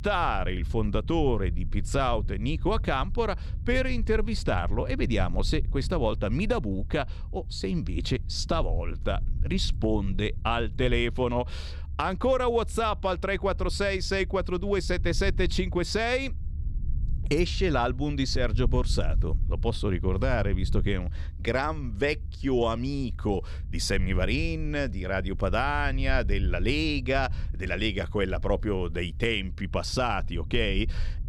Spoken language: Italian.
il fondatore di Pizza Out Nico Acampora, per intervistarlo e vediamo se questa volta mi dà buca o se invece stavolta risponde al telefono. Ancora Whatsapp al 346 642 7756. Esce l'album di Sergio Borsato, lo posso ricordare visto che è un gran vecchio amico di Sammy Varin, di Radio Padania, della Lega, della Lega quella proprio dei tempi passati, ok?